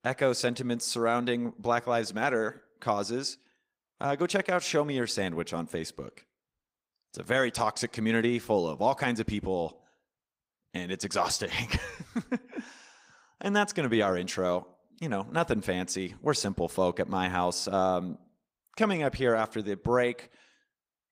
echo sentiments surrounding Black Lives Matter causes, uh, go check out Show Me Your Sandwich on Facebook. It's a very toxic community full of all kinds of people, and it's exhausting. and that's going to be our intro. You know, nothing fancy. We're simple folk at my house. Um, coming up here after the break,